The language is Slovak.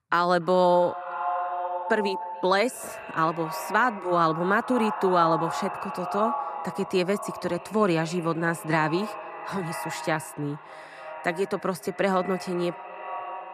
alebo prvý ples alebo svadbu, alebo maturitu alebo všetko toto, také tie veci ktoré tvoria život na zdravých oni sú šťastní tak je to proste prehodnotenie